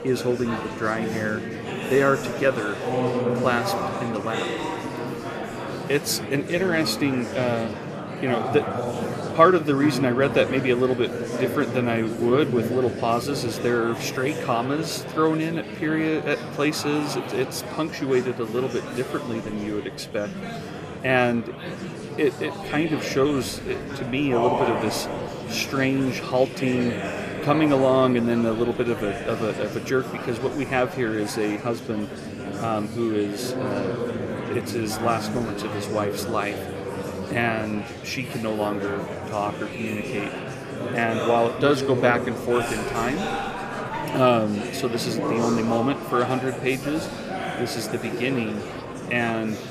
he is holding the dry hair they are together clasped in the lap. it's an interesting uh you know that. Part of the reason I read that maybe a little bit different than I would with little pauses is there are stray commas thrown in at period at places it's it's punctuated a little bit differently than you would expect and it it kind of shows to me a little bit of this strange halting coming along and then a little bit of a of a of a jerk because what we have here is a husband um, who is uh, it's his last moments of his wife's life and she can no longer talk or communicate and while it does go back and forth in time um, so this isn't the only moment for 100 pages this is the beginning and